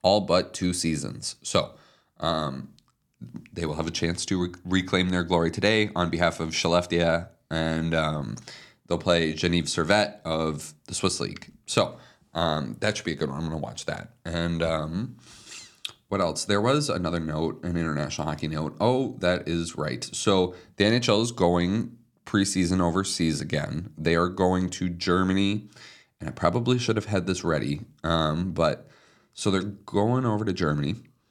all but two seasons. So, um, they will have a chance to re- reclaim their glory today on behalf of Sheleftia. And, um, they'll play Geneve Servette of the Swiss league. So, um, that should be a good one. I'm going to watch that. And, um, what else? There was another note, an international hockey note. Oh, that is right. So the NHL is going preseason overseas again. They are going to Germany, and I probably should have had this ready. Um, but so they're going over to Germany.